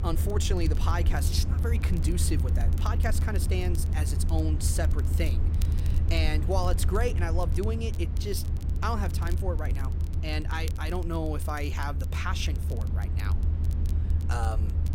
unfortunately, the podcast is just not very conducive with that. The podcast kind of stands as its own separate thing. And while it's great and I love doing it, it just, I don't have time for it right now. And I, I don't know if I have the passion for it right now. Um,